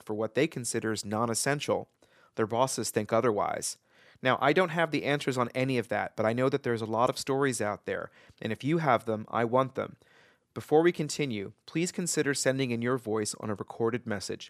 for what they consider is non-essential. Their bosses think otherwise. Now, I don't have the answers on any of that, but I know that there's a lot of stories out there, and if you have them, I want them. Before we continue, please consider sending in your voice on a recorded message.